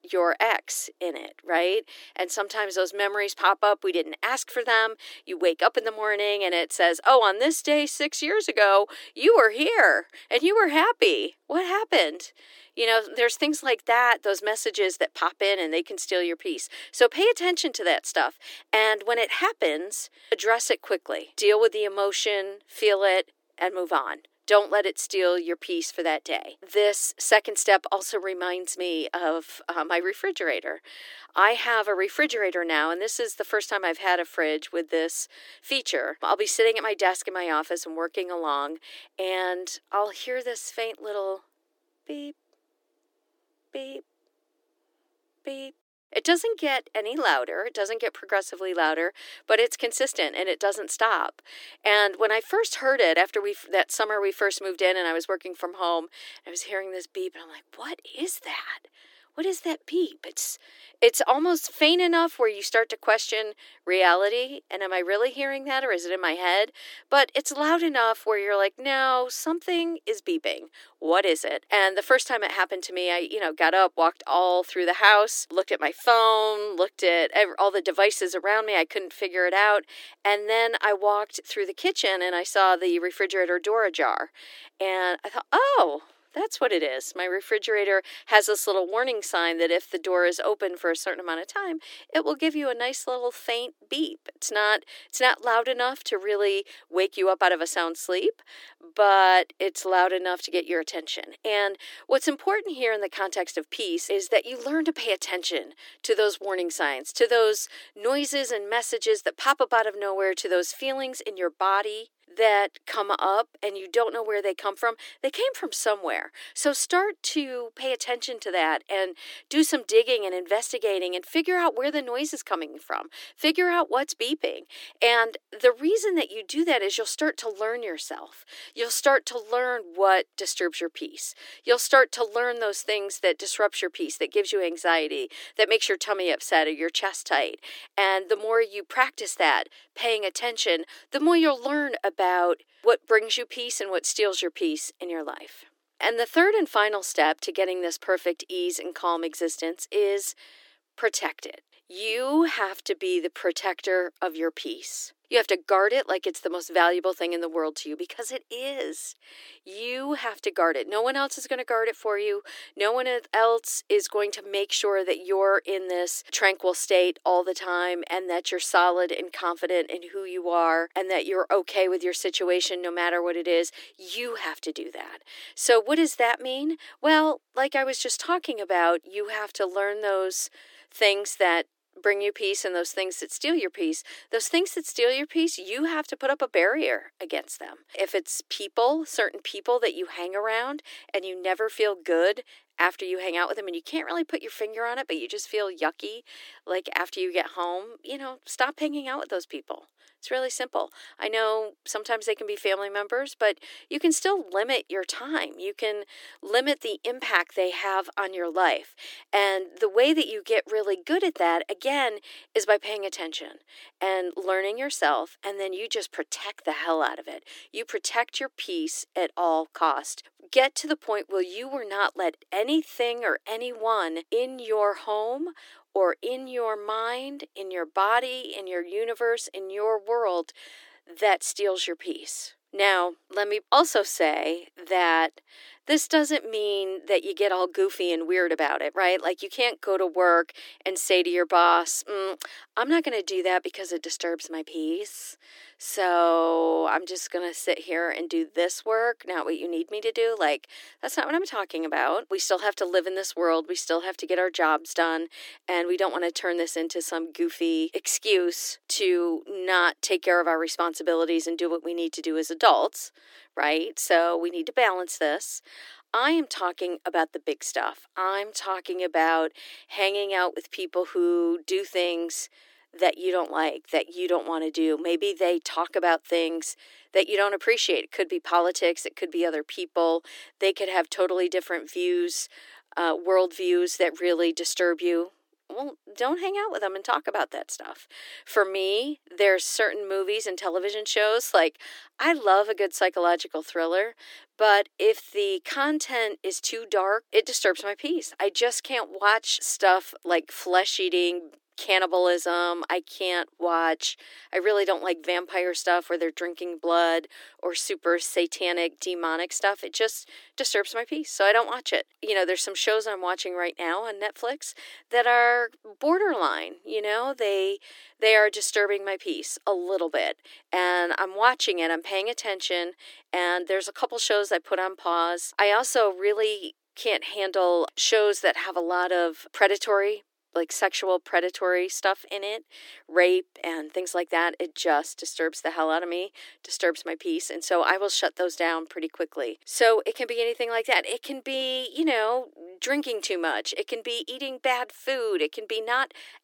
your ex in it, right? And sometimes those memories pop up. We didn't ask for them. You wake up in the morning and it says, Oh, on this day six years ago, you were here and you were happy. What happened? You know, there's things like that, those messages that pop in and they can steal your peace. So pay attention to that stuff. And when it happens, address it quickly. Deal with the emotion, feel it, and move on. Don't let it steal your peace for that day. This second step also reminds me of uh, my refrigerator. I have a refrigerator now, and this is the first time I've had a fridge with this feature. I'll be sitting at my desk in my office and working along, and I'll hear this faint little beep beep beep it doesn't get any louder it doesn't get progressively louder but it's consistent and it doesn't stop and when i first heard it after we that summer we first moved in and i was working from home i was hearing this beep and i'm like what is that what is that beep? It's it's almost faint enough where you start to question reality and am I really hearing that or is it in my head? But it's loud enough where you're like, "No, something is beeping. What is it?" And the first time it happened to me, I, you know, got up, walked all through the house, looked at my phone, looked at all the devices around me. I couldn't figure it out. And then I walked through the kitchen and I saw the refrigerator door ajar. And I thought, "Oh, that's what it is. My refrigerator has this little warning sign that if the door is open for a certain amount of time, it will give you a nice little faint beep. It's not, it's not loud enough to really wake you up out of a sound sleep, but it's loud enough to get your attention. And what's important here in the context of peace is that you learn to pay attention to those warning signs, to those noises and messages that pop up out of nowhere, to those feelings in your body that come up and you don't know where they come from they came from somewhere so start to pay attention to that and do some digging and investigating and figure out where the noise is coming from figure out what's beeping and the reason that you do that is you'll start to learn yourself you'll start to learn what disturbs your peace you'll start to learn those things that disrupt your peace that gives you anxiety that makes your tummy upset or your chest tight and the more you practice that paying attention the more you'll learn about about what brings you peace and what steals your peace in your life. And the third and final step to getting this perfect ease and calm existence is protect it. You have to be the protector of your peace. You have to guard it like it's the most valuable thing in the world to you because it is. You have to guard it. No one else is going to guard it for you. No one else is going to make sure that you're in this tranquil state all the time and that you're solid and confident in who you are and that you're okay with your situation no matter what it is. You have to do that. So, what does that mean? Well, like I was just talking about, you have to learn those things that bring you peace and those things that steal your peace those things that steal your peace you have to put up a barrier against them if it's people certain people that you hang around and you never feel good after you hang out with them and you can't really put your finger on it but you just feel yucky like after you get home you know stop hanging out with those people it's really simple i know sometimes they can be family members but you can still limit your time you can limit the impact they have on your life and the way that you get really good at that again is by paying attention and learning yourself and then you just protect the hell out of it you protect your peace at all cost get to the point where you were not let anything or anyone in your home or in your mind, in your body, in your universe, in your world that steals your peace. Now, let me also say that this doesn't mean that you get all goofy and weird about it, right? Like you can't go to work and say to your boss, mm, I'm not gonna do that because it disturbs my peace. So, I'm just going to sit here and do this work, not what you need me to do. Like, that's not what I'm talking about. We still have to live in this world. We still have to get our jobs done. And we don't want to turn this into some goofy excuse to not take care of our responsibilities and do what we need to do as adults. Right. So, we need to balance this. I am talking about the big stuff. I'm talking about hanging out with people who do things that you don't like that you don't want to do maybe they talk about things that you don't appreciate it could be politics it could be other people they could have totally different views uh, world views that really disturb you well don't hang out with them and talk about that stuff for me there's certain movies and television shows like i love a good psychological thriller but if the content is too dark it disturbs my peace i just can't watch stuff like flesh eating cannibalism. I can't watch. I really don't like vampire stuff where they're drinking blood or super satanic demonic stuff. It just disturbs my peace, so I don't watch it. You know, there's some shows I'm watching right now on Netflix that are borderline, you know, they they are disturbing my peace a little bit, and I'm watching it, I'm paying attention, and there's a couple shows I put on pause. I also really can't handle shows that have a lot of predatory like sexual predatory stuff in it, rape and things like that. It just disturbs the hell out of me, disturbs my peace. And so I will shut those down pretty quickly. So it can be anything like that. It can be, you know, drinking too much. It can be eating bad food. It can be not